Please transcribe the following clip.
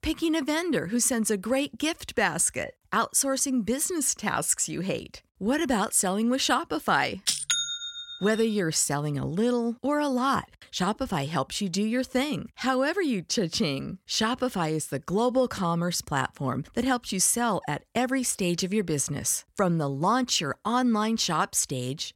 picking a vendor who sends a great gift basket, outsourcing business tasks you hate. What about selling with Shopify? Whether you're selling a little or a lot, Shopify helps you do your thing. However, you cha ching, Shopify is the global commerce platform that helps you sell at every stage of your business from the launch your online shop stage